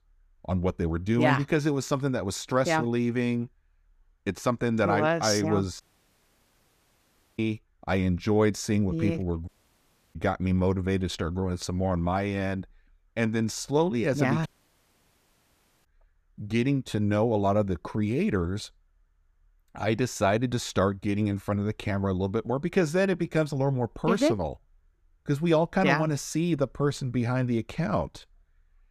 on what they were doing yeah. because it was something that was stress yeah. relieving. It's something that I I was, I yeah. was I enjoyed seeing what yeah. people were growing. It got me motivated to start growing some more on my end, and then slowly as yeah. I became getting to know a lot of the creators, I decided to start getting in front of the camera a little bit more because then it becomes a little more personal. Because we all kind of yeah. want to see the person behind the account.